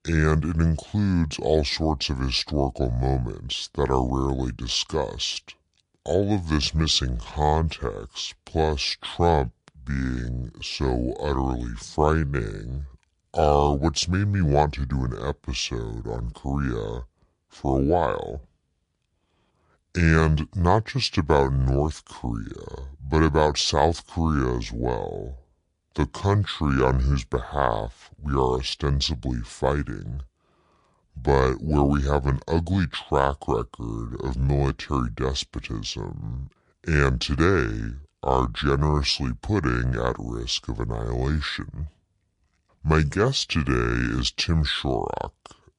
and it includes all sorts of historical moments that are rarely discussed. All of this missing context, plus Trump being so utterly frightening, are what's made me want to do an episode on Korea for a while. And not just about North Korea, but about South Korea as well, the country on whose behalf we are ostensibly fighting but where we have an ugly track record of military despotism and today are generously putting at risk of annihilation my guest today is Tim Shorrock